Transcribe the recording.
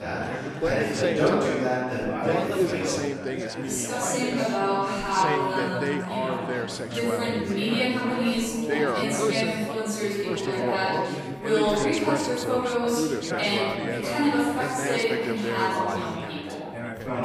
but at the same time, that isn't the same thing as me saying that they are their sexuality, right? They are a person first and foremost, and they just express themselves through their sexuality as as an aspect of their life. Okay,